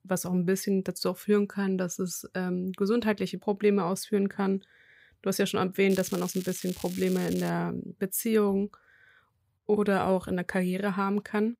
was auch ein bisschen dazu auch führen kann, dass es ähm, gesundheitliche Probleme ausführen kann. Du hast ja schon erwähnt, dass man auch so ein bisschen Probleme in der Beziehung oder auch in der Karriere haben kann.